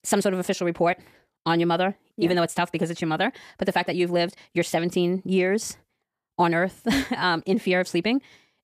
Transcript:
some sort of official report on your mother. Yeah. Even though it's tough because it's your mother, but the fact that you've lived your 17 years on earth um, in fear of sleeping